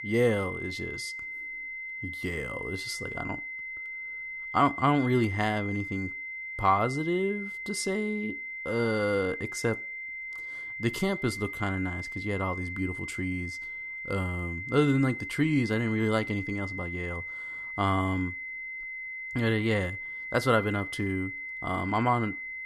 Yale is just Yale it's just like i don't i don't I don't really have anything positive to say. Uh, except the campus looked kind of nice because you had all these beautiful trees. Um, other than like the trees, I didn't really like anything else about Yale. Um, but, uh, yeah, that's what I've been up to. Um, I'm on, I